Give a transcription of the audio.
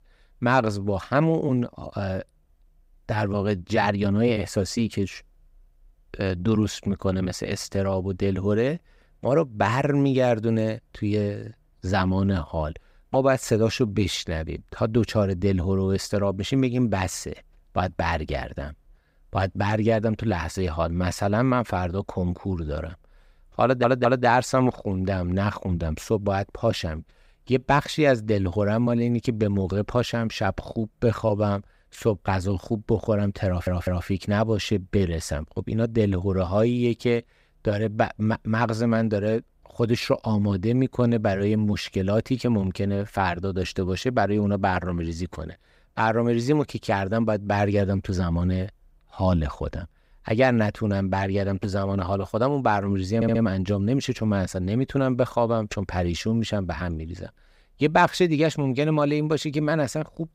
مغز با همون اون در واقع جریان های احساسی که درست میکنه مثل استراب و دلهره ما رو برمیگردونه توی زمان حال ما باید صداشو بشنویم تا دوچار دل هرو استراب میشیم بگیم بسه باید برگردم باید برگردم تو لحظه حال مثلا من فردا کنکور دارم حالا درسم خوندم نخوندم صبح باید پاشم یه بخشی از دل هرم مال که به موقع پاشم شب خوب بخوابم صبح غذا خوب بخورم ترافیک نباشه برسم خب اینا دل هاییه که داره ب... مغز من داره خودش رو آماده میکنه برای مشکلاتی که ممکنه فردا داشته باشه برای اونا برنامه ریزی کنه برنامه ریزی که کردم باید برگردم تو زمان حال خودم اگر نتونم برگردم تو زمان حال خودم اون برنامه ریزی هم انجام نمیشه چون من اصلا نمیتونم بخوابم چون پریشون میشم به هم می ریزم. یه بخش دیگهش ممکنه مال این باشه که من اصلا خوب